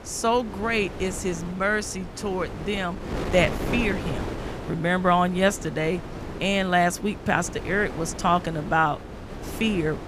so great is his mercy toward them that fear him. Remember, on yesterday and last week, Pastor Eric was talking about fear,